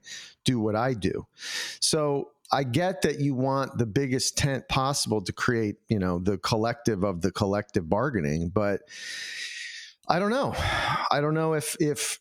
do what I do?" So I get that you want the biggest tent possible to create, you know, the collective of the collective bargaining, but. I don't know. I don't know if if